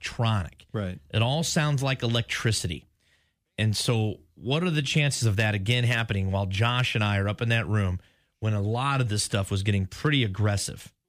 right it all sounds like electricity and so what are the chances of that again happening while Josh and I are up in that room when a lot of this stuff was getting pretty aggressive